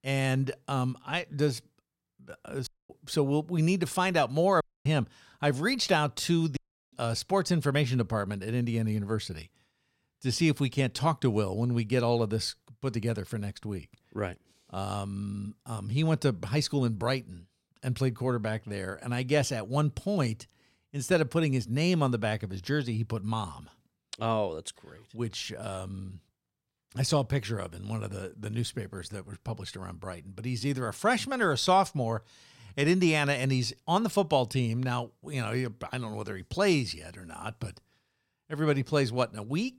and um I does. Uh, so we'll, we need to find out more about him. I've reached out to the uh, sports information department at Indiana University to see if we can't talk to Will when we get all of this put together for next week. Right. Um, um, he went to high school in Brighton and played quarterback there. And I guess at one point, instead of putting his name on the back of his jersey, he put "Mom." Oh, that's great. Which. Um, I saw a picture of him in one of the the newspapers that were published around Brighton. But he's either a freshman or a sophomore at Indiana, and he's on the football team now. You know, I don't know whether he plays yet or not. But everybody plays what in a week,